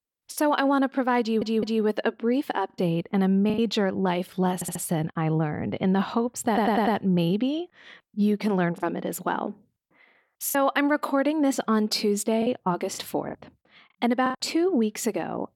so i want to provide you with a brief update and a major life lesson i learned in the hopes that maybe you can learn from it as well so, I'm recording this on Tuesday, August 4th. And about two weeks ago,